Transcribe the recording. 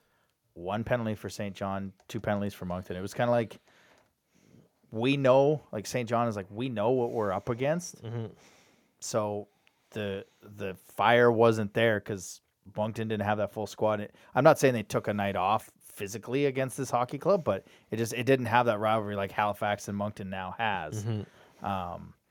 One penalty for St. John, two penalties for Moncton. It was kind of like. We know, like St. John is like we know what we're up against. Mm-hmm. So, the the fire wasn't there because Moncton didn't have that full squad. It, I'm not saying they took a night off physically against this hockey club, but it just it didn't have that rivalry like Halifax and Moncton now has. Mm-hmm.